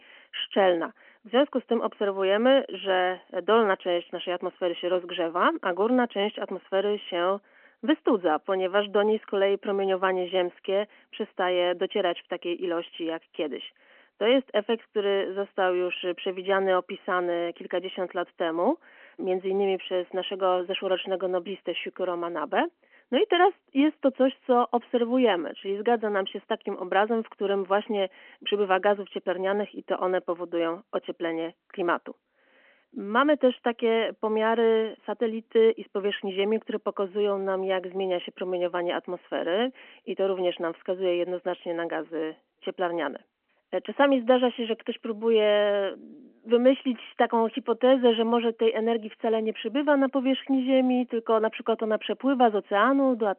szczelna. W związku z tym obserwujemy, że dolna część naszej atmosfery się rozgrzewa, a górna część atmosfery się... Wystudza, ponieważ do niej z kolei promieniowanie ziemskie przestaje docierać w takiej ilości jak kiedyś. To jest efekt, który został już przewidziany, opisany kilkadziesiąt lat temu, między innymi przez naszego zeszłorocznego noblistę Shikuru Manabe. No i teraz jest to coś, co obserwujemy, czyli zgadza nam się z takim obrazem, w którym właśnie przybywa gazów cieplarnianych i to one powodują ocieplenie klimatu. Mamy też takie pomiary satelity i z powierzchni Ziemi, które pokazują nam, jak zmienia się promieniowanie atmosfery i to również nam wskazuje jednoznacznie na gazy cieplarniane. Czasami zdarza się, że ktoś próbuje wymyślić taką hipotezę, że może tej energii wcale nie przybywa na powierzchni Ziemi, tylko na przykład ona przepływa z oceanu do